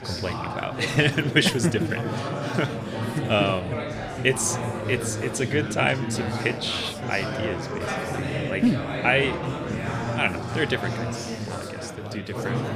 complaining about and which was different. um it's it's it's a good time to pitch ideas basically like hmm. i hmm, i don't know there are different kinds of people i guess that do different